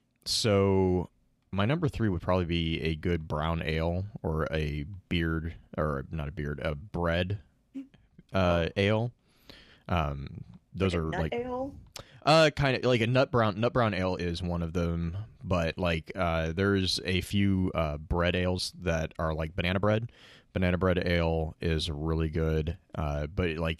So my number three would probably be a good brown ale or a beard, or not a beard, a bread. Uh, ale. Um, those like are like ale. Uh, kind of like a nut brown, nut brown ale is one of them. But like, uh, there's a few uh, bread ales that are like banana bread. Banana bread ale is really good. Uh, but